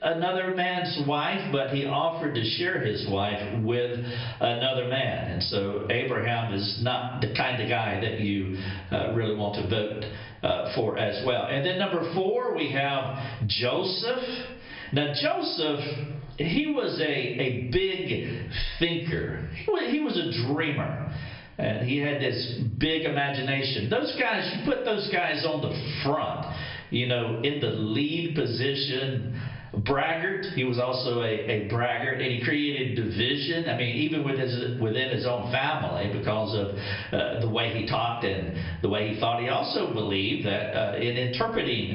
another man's wife, but he offered to share his wife with another man. And so Abraham is not the kind of guy that you uh, really want to vote uh, for as well. And then number four, we have Joseph. Now, Joseph, he was a, a big thinker, he was a dreamer. And he had this big imagination. Those guys, you put those guys on the front, you know, in the lead position. Braggart. He was also a, a braggart, and he created division. I mean, even with his within his own family because of uh, the way he talked and the way he thought. He also believed that uh, in interpreting